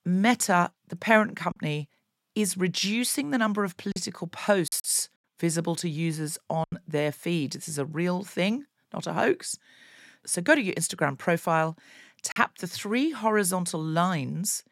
Meta, the parent company, is reducing the number of political posts visible to users on their feed. This is a real thing, not a hoax. So go to your Instagram profile, tap the three horizontal lines